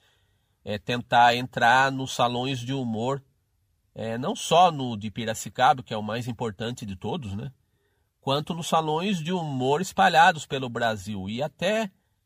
é, tentar entrar nos salões de humor, é, não só no de Piracicaba, que é o mais importante de todos, né? Quanto nos salões de humor espalhados pelo Brasil e até